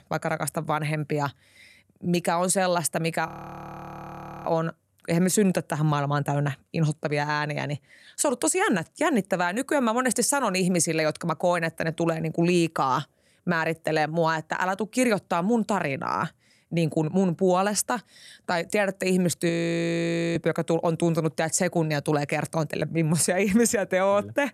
vaikka rakastan vanhempia, mikä on sellaista, mikä on eihän me synnytä tähän maailmaan täynnä inhottavia ääniä, niin se on ollut tosi jännät, jännittävää. Nykyään mä monesti sanon ihmisille, jotka mä koen, että ne tulee niinku liikaa määrittelee mua, että älä tuu kirjoittaa mun tarinaa niin mun puolesta. Tai tiedätte ihmistyyppi, joka on tuntunut te, että sekunnia tulee kertoa teille, millaisia ihmisiä te mm. olette.